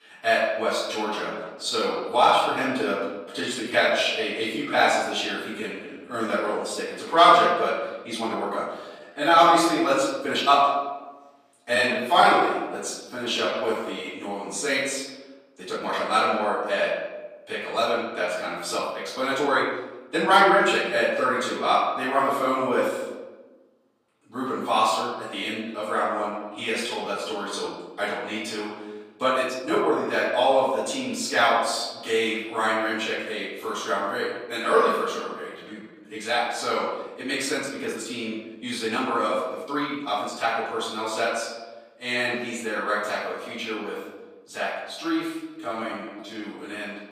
at west georgia. so watch for him to potentially catch a, a few passes this year if he can earn that roll and stick. it's a project, but he's one to work on. And obviously, let's finish up. And finally, let's finish up with the New Orleans Saints. They took Marshawn Lattimore at pick 11. That's kind of self explanatory. Then Ryan Ramchick at 32. Uh, they were on the phone with Ruben Foster at the end of round one. He has told that story, so I don't need to. But it's noteworthy that all of the team scouts gave Ryan Ramchick a first round grade, an early first round grade, to be exact. So. It makes sense because this team uses a number of, of three offensive tackle personnel sets, and he's their right tackle of the future with Zach Streif coming to an end